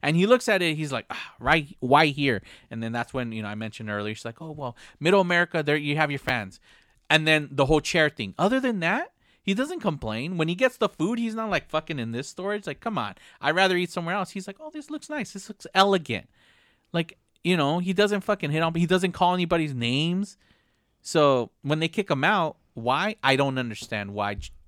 And he looks at it. He's like, oh, right, why here? And then that's when you know I mentioned earlier. She's like, oh well, Middle America. There you have your fans. And then the whole chair thing. Other than that, he doesn't complain. When he gets the food, he's not like fucking in this storage. Like, come on, I'd rather eat somewhere else. He's like, oh, this looks nice. This looks elegant. Like you know, he doesn't fucking hit on. He doesn't call anybody's names. So when they kick him out, why? I don't understand why